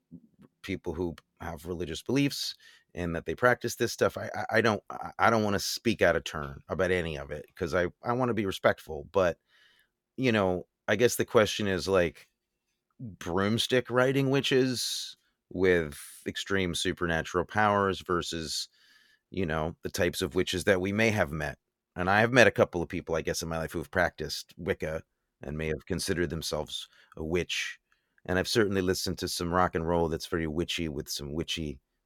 people who have religious beliefs and that they practice this stuff. I I don't I don't want to speak out of turn about any of it because I, I want to be respectful. But, you know, I guess the question is like broomstick riding witches with extreme supernatural powers versus, you know, the types of witches that we may have met. And I have met a couple of people, I guess, in my life who have practiced Wicca and may have considered themselves a witch. And I've certainly listened to some rock and roll that's very witchy with some witchy